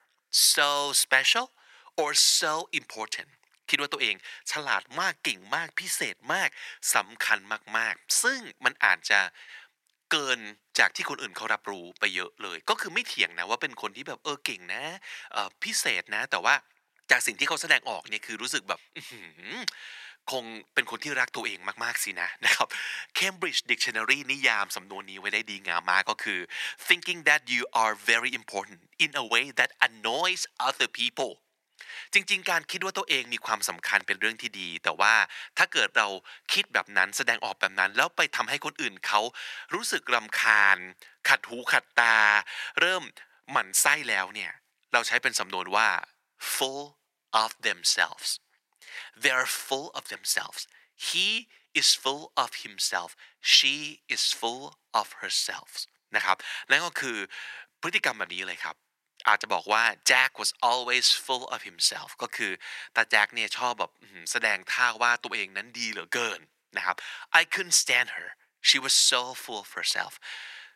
so special or so important คิดว่าตัวเองฉลาดมากเก่งมากพิเศษมากสําคัญมากๆซึ่งมันอาจจะเกินจากที่คนอื่นเขารับรู้ไปเยอะเลยก็คือไม่เถียงนะว่าเป็นคนที่แบบเออเก่งนะพิเศษนะแต่ว่าจากสิ่งที่เขาแสดงออกเนี่ยคือรู้สึกแบบคงเป็นคนที่รักตัวเองมากๆสินะนะครับ Cambridge Dictionary นิยามสำนวนนี้ไว้ได้ดีงามมากก็คือ thinking that you are very important in a way that annoys other people จริงๆการคิดว่าตัวเองมีความสำคัญเป็นเรื่องที่ดีแต่ว่าถ้าเกิดเราคิดแบบนั้นแสดงออกแบบนั้นแล้วไปทําให้คนอื่นเขารู้สึกราคาญขัดหูขัดตาเริ่มหมั่นไส้แล้วเนี่ยเราใช้เป็นสำนวนว่า full of themselves they are full of themselves he is full of himself she is full of herself นะครับนัลนก็คือพฤติกรรมแบบนี้เลยครับอาจจะบอกว่า Jack was always full of himself ก็คือแต่แจ็คเนี่ยชอบแบบแสดงท่าว่าตัวเองนั้นดีเหลือเกินนะครับ I couldn't stand her she was so full for self